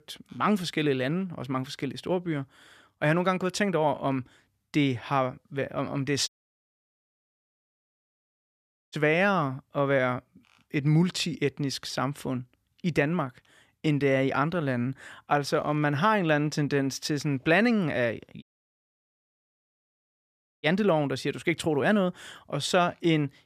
mange forskellige lande, også mange forskellige storbyer, og jeg har nogle gange gået og tænkt over, om det, har været, om det er sværere at være et multietnisk samfund i Danmark, end det er i andre lande. Altså, om man har en eller anden tendens til sådan en blanding af janteloven, der siger, at du skal ikke tro, at du er noget, og så en